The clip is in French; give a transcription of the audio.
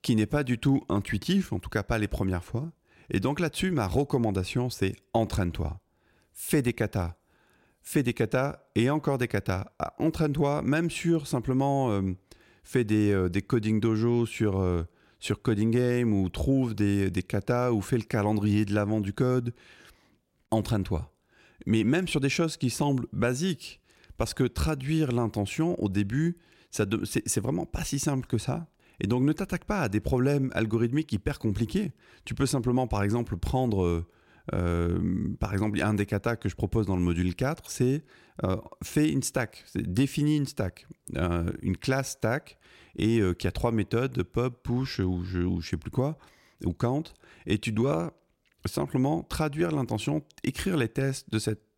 qui n'est pas du tout intuitif, en tout cas pas les premières fois. Et donc là-dessus, ma recommandation, c'est entraîne-toi. Fais des katas, fais des katas et encore des katas. Entraîne-toi, même sur simplement euh, fais des, euh, des coding dojo sur, euh, sur Coding Game ou trouve des, des katas ou fais le calendrier de l'avant du code. Entraîne-toi. Mais même sur des choses qui semblent basiques, parce que traduire l'intention au début, ça, c'est, c'est vraiment pas si simple que ça. Et donc, ne t'attaque pas à des problèmes algorithmiques hyper compliqués. Tu peux simplement, par exemple, prendre... Euh, euh, par exemple, un des kata que je propose dans le module 4, c'est euh, « fais une stack »,« définis une stack euh, », une classe stack et euh, qui a trois méthodes, pub, push ou je ne sais plus quoi, ou count. Et tu dois simplement traduire l'intention, écrire les tests de cette,